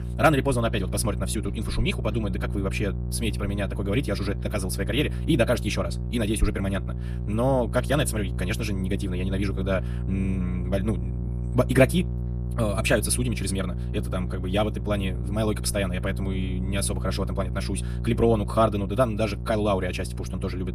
Рано или поздно он опять вот посмотрит на всю эту инфошумиху, подумает, да как вы вообще смеете про меня такое говорить, я же уже это доказывал в своей карьере, и докажет еще раз, и, надеюсь, уже перманентно. Но как я на это смотрю, конечно же, негативно. Я ненавижу, когда м- б- ну, б- игроки, Общаются с судьями чрезмерно. Это там, как бы я в этом плане, моя логика постоянная, я поэтому и не особо хорошо в этом плане отношусь. К Либрону, к Хардену, да там даже к Кайлу Лауре, отчасти, потому что он тоже любит